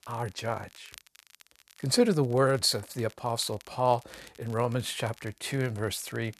our judge. Consider the words of the Apostle Paul in Romans chapter 2 and verse 3,